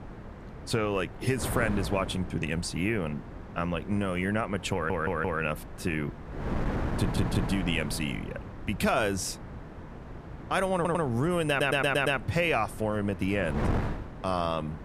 so like his friend is watching through the mcu and I'm like no, you're not mature enough to to do the MCU yet because I don't want to ruin that payoff for him at the end. Um